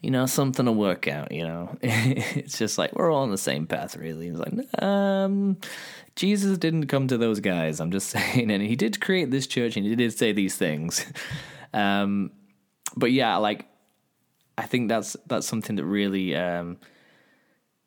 you know, something'll work out. You know, it's just like we're all on the same path, really. It's like um, Jesus didn't come to those guys. I'm just saying, and he did create this church and he did say these things. Um, But yeah, like I think that's that's something that really, um,